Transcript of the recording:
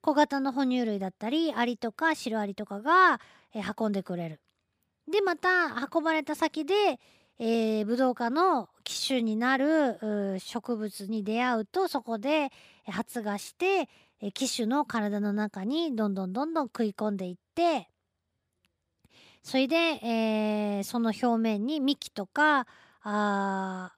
小型の哺乳類だったり、アリとかシロアリとかが、えー、運んでくれる。で、また、運ばれた先で、えー、武道家の奇種になる植物に出会うと、そこで発芽して、奇種の体の中にどんどんどんどん食い込んでいって、それで、えー、その表面に幹とか、あ